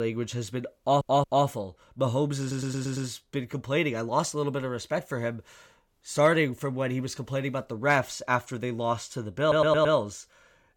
language has been awful. Mahomes has been complaining. I lost a little bit of respect for him. Starting from when he was complaining about the refs after they lost to the bills,